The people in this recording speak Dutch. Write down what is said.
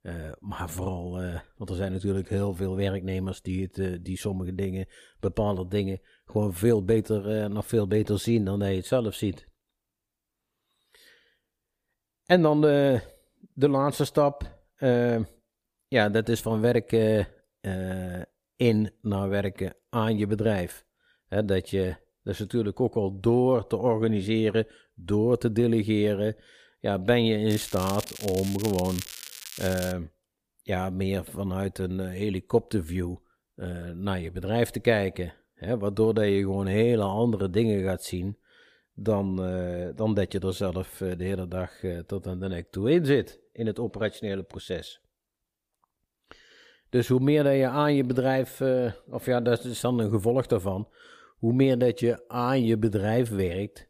Uh, maar vooral, uh, want er zijn natuurlijk heel veel werknemers die, het, uh, die sommige dingen, bepaalde dingen gewoon veel beter, uh, nog veel beter zien dan hij het zelf ziet. En dan uh, de laatste stap, uh, ja, dat is van werken uh, in naar werken aan je bedrijf. Uh, dat je, dat is natuurlijk ook al door te organiseren, door te delegeren, ja, ben je in staat om gewoon uh, ja, meer vanuit een helikopterview uh, naar je bedrijf te kijken. Hè, waardoor dat je gewoon hele andere dingen gaat zien dan, uh, dan dat je er zelf de hele dag uh, tot aan de nek toe in zit in het operationele proces. Dus hoe meer dat je aan je bedrijf, uh, of ja, dat is dan een gevolg daarvan. Hoe meer dat je aan je bedrijf werkt,